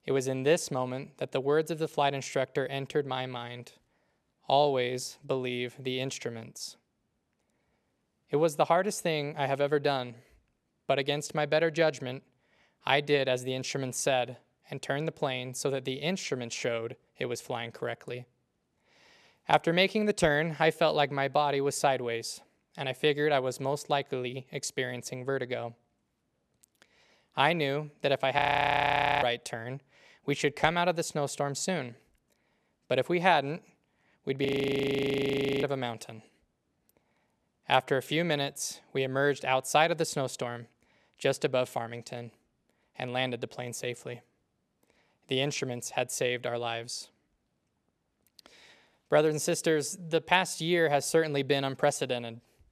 It was in this moment that the words of the flight instructor entered my mind Always believe the instruments. It was the hardest thing I have ever done, but against my better judgment, I did as the instruments said and turned the plane so that the instruments showed it was flying correctly. After making the turn, I felt like my body was sideways, and I figured I was most likely experiencing vertigo. I knew that if I had right turn, we should come out of the snowstorm soon. But if we hadn't, we'd be side of a mountain. After a few minutes, we emerged outside of the snowstorm, just above Farmington, and landed the plane safely. The instruments had saved our lives. Brothers and sisters, the past year has certainly been unprecedented